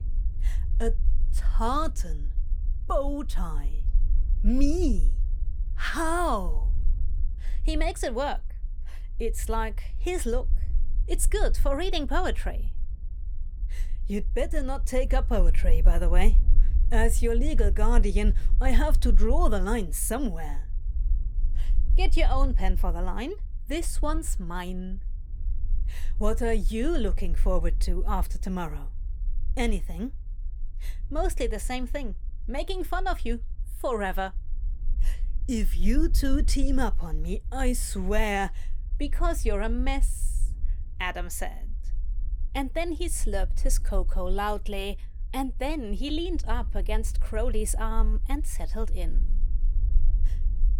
A tartan bow tie. Me? How? He makes it work. It's like his look. It's good for reading poetry. You'd better not take up poetry, by the way. As your legal guardian, I have to draw the line somewhere. Get your own pen for the line. This one's mine. What are you looking forward to after tomorrow? Anything? Mostly the same thing making fun of you. Forever. If you two team up on me, I swear, because you're a mess, Adam said. And then he slurped his cocoa loudly, and then he leaned up against Crowley's arm and settled in.